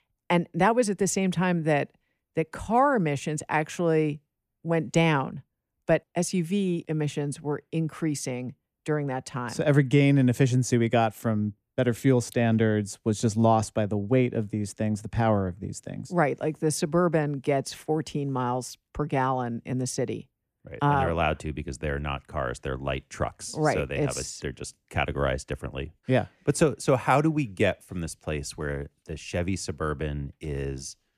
And that was at the same time that, that car emissions actually went down, but SUV emissions were increasing during that time. So every gain in efficiency we got from better fuel standards was just lost by the weight of these things, the power of these things. Right. Like the suburban gets 14 miles per gallon in the city. Right. and um, they're allowed to because they're not cars they're light trucks right. so they it's, have a, they're just categorized differently yeah but so so how do we get from this place where the chevy suburban is